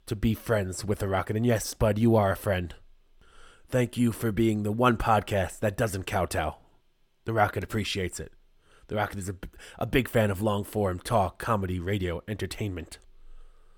to be friends with The Rocket. And yes, Spud, you are a friend. Thank you for being the one podcast that doesn't kowtow. The Rocket appreciates it. The Rocket is a, a big fan of long form talk, comedy, radio, entertainment.